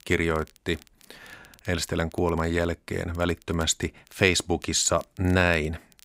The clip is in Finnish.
kirjoitti Elstelän kuoleman jälkeen välittömästi Facebookissa näin.